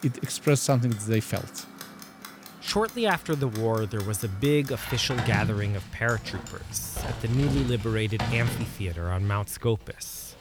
it expressed something that they felt. Shortly after the war, there was a big official gathering of paratroopers at the newly liberated amphitheater on Mount Scopus.